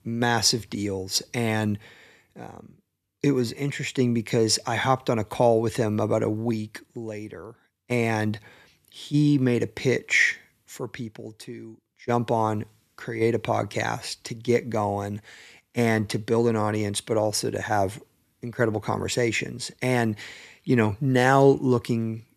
massive deals, and, um, it was interesting because i hopped on a call with him about a week later and he made a pitch for people to jump on create a podcast to get going and to build an audience but also to have incredible conversations and you know now looking